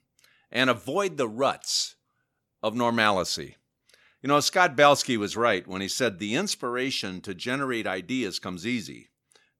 and avoid the ruts of normalcy. You know Scott Belsky was right when he said the inspiration to generate ideas comes easy,